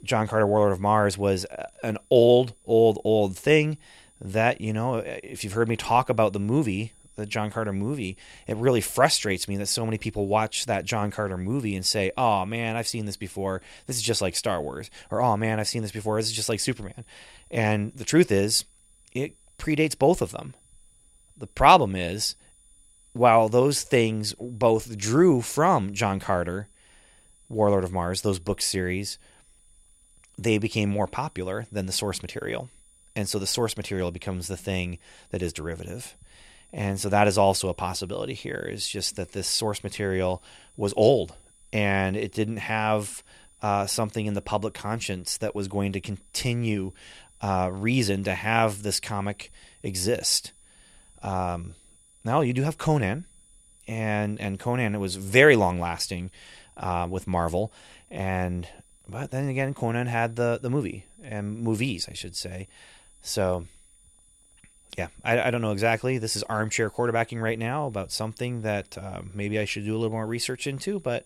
John Carter, Warlord of Mars was an old, old, old thing that, you know, if you've heard me talk about the movie, the john carter movie it really frustrates me that so many people watch that john carter movie and say oh man i've seen this before this is just like star wars or oh man i've seen this before this is just like superman and the truth is it predates both of them the problem is while those things both drew from john carter warlord of mars those book series they became more popular than the source material and so the source material becomes the thing that is derivative and so that is also a possibility here is just that this source material was old and it didn't have uh, something in the public conscience that was going to continue uh, reason to have this comic exist um, now you do have conan and, and conan it was very long lasting uh, with marvel and but then again conan had the, the movie and movies i should say so yeah, I I don't know exactly. This is armchair quarterbacking right now about something that uh, maybe I should do a little more research into. But